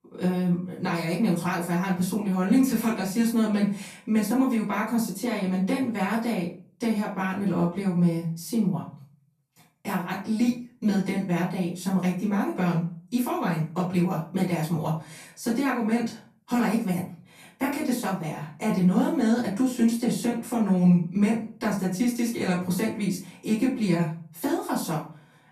øh, nej jeg er ikke neutral for jeg har en personlig holdning til folk der siger sådan noget men men så må vi jo bare konstatere jamen den hverdag det her barn vil opleve med sin mor er ret lige med den hverdag som rigtig mange børn i forvejen oplever med deres mor. Så det argument holder ikke vand. Hvad kan det så være? Er det noget med, at du synes, det er synd for nogle mænd, der statistisk eller procentvis ikke bliver fædre så?